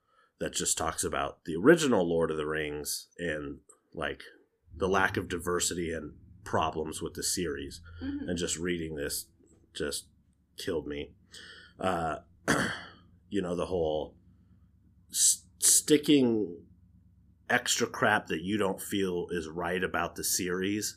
that just talks about the original lord of the rings and like the lack of diversity and problems with the series mm-hmm. and just reading this just killed me, uh, you know. The whole st- sticking extra crap that you don't feel is right about the series